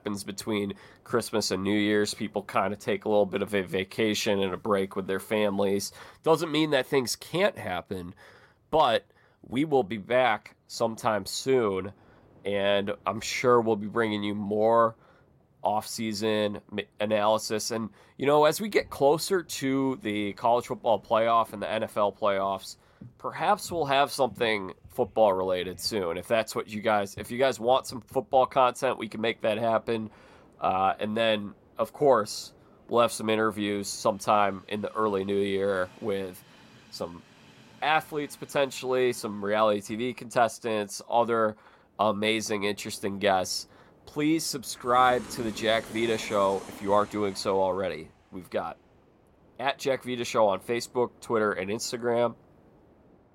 between Christmas and New Year's. People kind of take a little bit of a vacation and a break with their families. Doesn't mean that things can't happen, but we will be back sometime soon and i'm sure we'll be bringing you more offseason analysis and you know as we get closer to the college football playoff and the nfl playoffs perhaps we'll have something football related soon if that's what you guys if you guys want some football content we can make that happen uh, and then of course we'll have some interviews sometime in the early new year with some athletes potentially some reality tv contestants other amazing interesting guests please subscribe to the jack vita show if you are doing so already we've got at jack vita show on facebook twitter and instagram